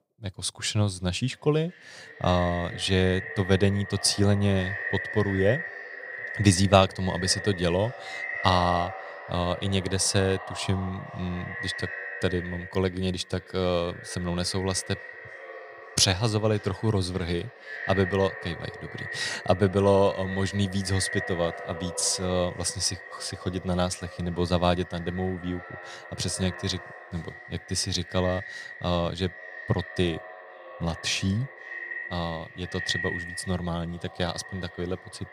jako zkušenost z naší školy, že to vedení to cíleně podporuje, vyzývá k tomu, aby se to dělo. A i někde se, tuším, když tak tady mám kolegyně, když tak se mnou nesouhlaste, přehazovali trochu rozvrhy, aby bylo, okay, dobrý, aby bylo možný víc hospitovat a víc vlastně si chodit na náslechy nebo zavádět na demovou výuku. A přesně jak ty, ři, nebo jak ty si říkala, že pro ty mladší je to třeba už víc normální, tak já aspoň takovýhle pocit